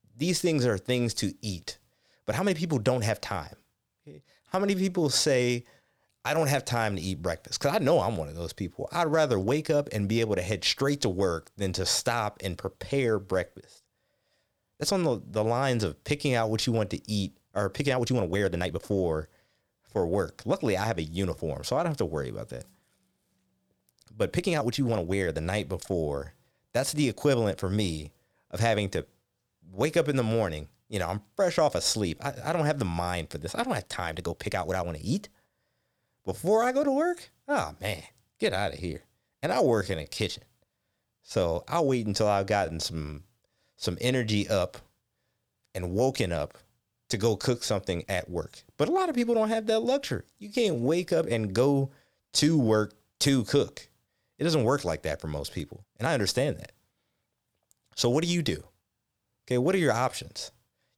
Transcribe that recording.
these things are things to eat. but how many people don't have time? How many people say I don't have time to eat breakfast because I know I'm one of those people. I'd rather wake up and be able to head straight to work than to stop and prepare breakfast. That's on the, the lines of picking out what you want to eat. Or picking out what you want to wear the night before for work. Luckily I have a uniform, so I don't have to worry about that. But picking out what you want to wear the night before, that's the equivalent for me of having to wake up in the morning. You know, I'm fresh off of sleep. I, I don't have the mind for this. I don't have time to go pick out what I want to eat before I go to work. Oh man, get out of here. And I work in a kitchen. So I'll wait until I've gotten some some energy up and woken up. To go cook something at work. But a lot of people don't have that luxury. You can't wake up and go to work to cook. It doesn't work like that for most people. And I understand that. So what do you do? Okay, what are your options?